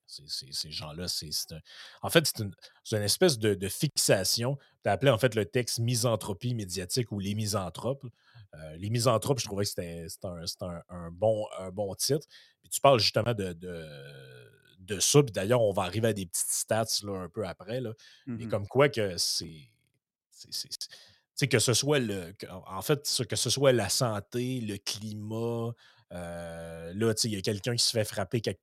C'est, c'est, ces gens-là, c'est... c'est un, en fait, c'est une, c'est une espèce de, de fixation. Tu appelé en fait le texte « misanthropie médiatique » ou « les misanthropes euh, ».« Les misanthropes », je trouvais que c'était, c'était, un, c'était un, un, bon, un bon titre. puis Tu parles justement de, de, de ça. Puis d'ailleurs, on va arriver à des petites stats là, un peu après. Mais mm-hmm. comme quoi, que c'est c'est, c'est, c'est que ce soit le, en fait que ce soit la santé le climat euh, là y a quelqu'un qui se fait frapper quelque